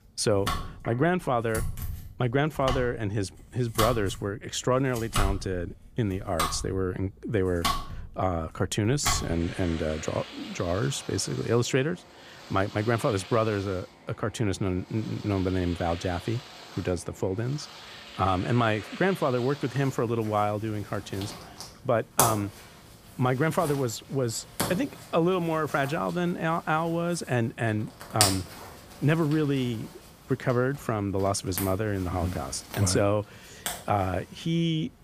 So my grandfather, my grandfather and his, his brothers were extraordinarily talented in the arts. They were, in, they were uh, cartoonists and, and uh, draw, drawers, basically illustrators. My, my grandfather's brother is a, a cartoonist known, known by the name of Val Jaffe. Who does the fold-ins? Um, and my grandfather worked with him for a little while doing cartoons, but um, my grandfather was was I think a little more fragile than Al, Al was, and and um, never really recovered from the loss of his mother in the mm-hmm. Holocaust. And wow. so uh, he